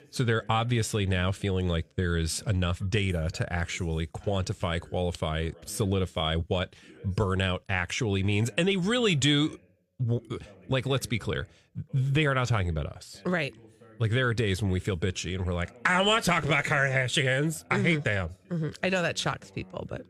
So, they're obviously now feeling like there is enough data to actually quantify, qualify, solidify what burnout actually means. And they really do, like, let's be clear, they are not talking about us. Right. Like, there are days when we feel bitchy and we're like, I don't want to talk about Kardashians. I mm-hmm. hate them. Mm-hmm. I know that shocks people, but